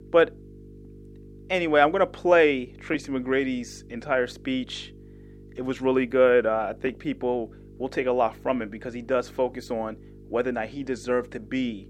But anyway, I'm going to play Tracy McGrady's entire speech. It was really good. Uh, I think people will take a lot from it because he does focus on whether or not he deserved to be